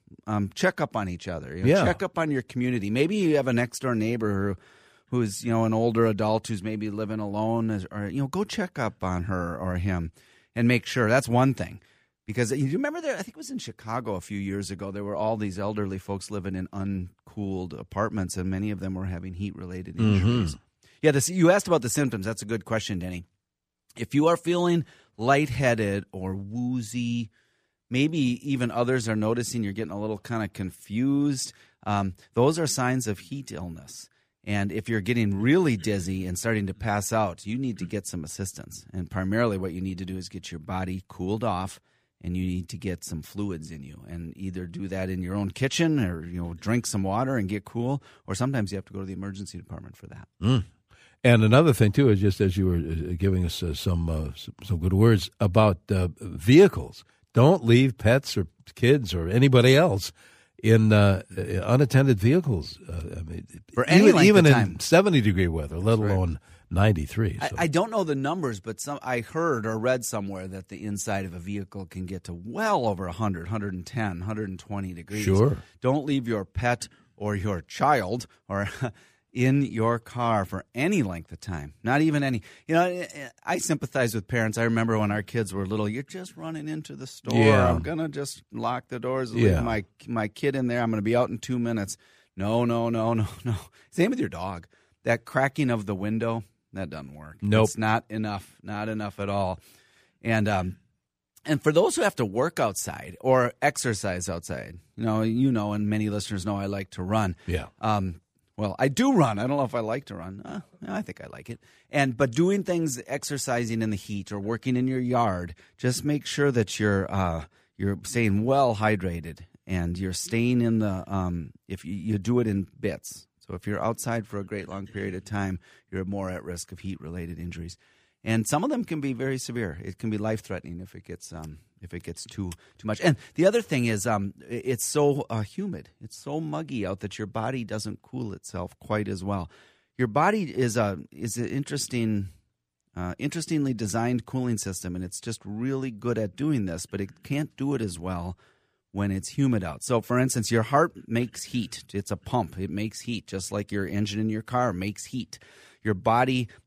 um, check up on each other. You know, yeah. Check up on your community. Maybe you have a next door neighbor who is, you know, an older adult who's maybe living alone. Or, you know, go check up on her or him and make sure. That's one thing. Because you remember there, I think it was in Chicago a few years ago, there were all these elderly folks living in uncooled apartments and many of them were having heat related mm-hmm. injuries. Yeah. The, you asked about the symptoms. That's a good question, Denny. If you are feeling lightheaded or woozy, maybe even others are noticing you're getting a little kind of confused. Um, those are signs of heat illness. And if you're getting really dizzy and starting to pass out, you need to get some assistance. And primarily, what you need to do is get your body cooled off, and you need to get some fluids in you. And either do that in your own kitchen, or you know, drink some water and get cool. Or sometimes you have to go to the emergency department for that. Mm. And another thing too is just as you were giving us uh, some, uh, some some good words about uh, vehicles don't leave pets or kids or anybody else in uh, unattended vehicles uh, I mean For any even, even of in time. 70 degree weather let right. alone 93 I, so. I don't know the numbers but some I heard or read somewhere that the inside of a vehicle can get to well over 100 110 120 degrees sure don't leave your pet or your child or In your car for any length of time, not even any. You know, I sympathize with parents. I remember when our kids were little. You're just running into the store. Yeah. I'm gonna just lock the doors, and yeah. leave my, my kid in there. I'm gonna be out in two minutes. No, no, no, no, no. Same with your dog. That cracking of the window that doesn't work. Nope. It's not enough. Not enough at all. And, um, and for those who have to work outside or exercise outside, you know, you know, and many listeners know I like to run. Yeah. Um. Well I do run i don 't know if I like to run uh, I think I like it and but doing things exercising in the heat or working in your yard, just make sure that you're uh, you 're staying well hydrated and you 're staying in the um, if you, you do it in bits so if you 're outside for a great long period of time you 're more at risk of heat related injuries, and some of them can be very severe it can be life threatening if it gets um, if it gets too too much, and the other thing is, um, it's so uh, humid, it's so muggy out that your body doesn't cool itself quite as well. Your body is a is an interesting, uh, interestingly designed cooling system, and it's just really good at doing this, but it can't do it as well when it's humid out. So, for instance, your heart makes heat. It's a pump. It makes heat, just like your engine in your car makes heat. Your body